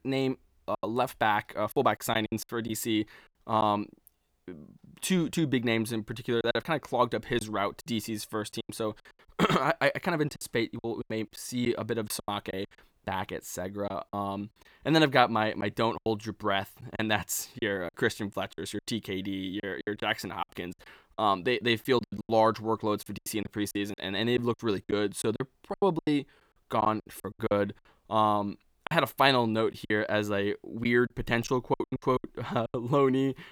name uh, left back uh, fullback signings for DC. Um, two two big names in particular that have kind of clogged up his route to DC's first team. So I, I kind of anticipate we may see a bit of Samake back at Segra. Um, and then I've got my, my don't hold your breath, and that's your uh, Christian Fletcher's, your Tkd, your your Jackson Hopkins. Um, they they fielded large workloads for DC in the preseason, and, and they've looked really good. So they're probably Gone for good. Um, I had a final note here as a weird potential quote unquote uh, loney,